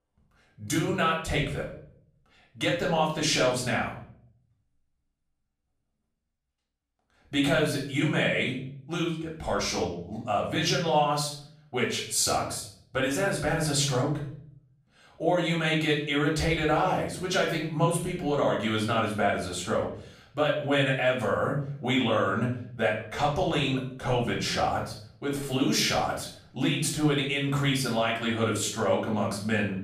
Do not take them. Get them off the shelves now. Because you may lose, get partial uh, vision loss, which sucks, but is that as bad as a stroke? Or you may get irritated eyes, which I think most people would argue is not as bad as a stroke. But whenever we learn that coupling COVID shots, with flu shots leads to an increase in likelihood of stroke amongst men